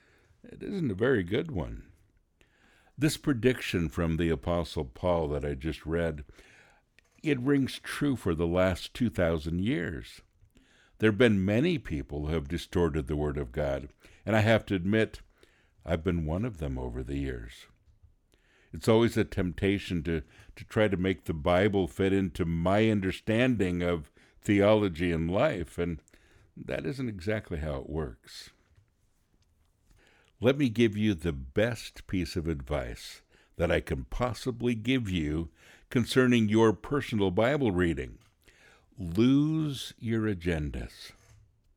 it isn't a very good one. This prediction from the Apostle Paul that I just read, it rings true for the last two thousand years. There have been many people who have distorted the Word of God, and I have to admit, I've been one of them over the years. It's always a temptation to, to try to make the Bible fit into my understanding of theology and life, and that isn't exactly how it works. Let me give you the best piece of advice that I can possibly give you concerning your personal Bible reading. Lose your agendas.